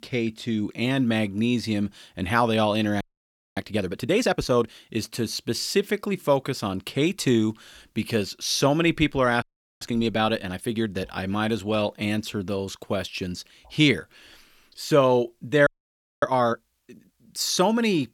K2, and magnesium and how they all interact together. But today's episode is to specifically focus on K2 because so many people are asking me about it, and I figured that I might as well answer those questions here. So, there are so many